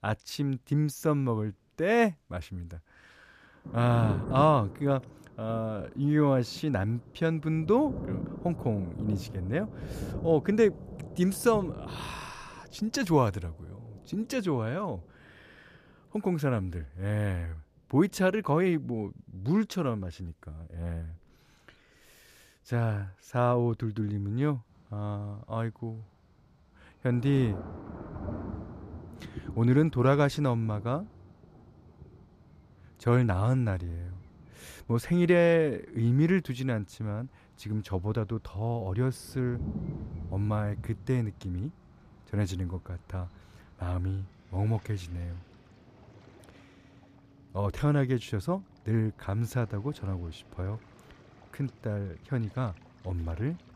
아침 딤섬 먹을 때 맛입니다. 아, 아, 그니까, 이 아, 유효아 씨 남편분도 그 홍콩인이시겠네요. 어, 근데, 딤썸, 아, 진짜 좋아하더라고요. 진짜 좋아요. 홍콩 사람들, 예. 보이차를 거의 뭐, 물처럼 마시니까, 예. 자, 4522님은요, 아, 아이고. 현디, 오늘은 돌아가신 엄마가 절 나은 날이에요. 뭐 생일에 의미를 두진 않지만 지금 저보다도 더 어렸을 엄마의 그때의 느낌이 전해지는 것 같아 마음이 먹먹해지네요. 어, 태어나게 해주셔서 늘 감사하다고 전하고 싶어요. 큰딸 현이가 엄마를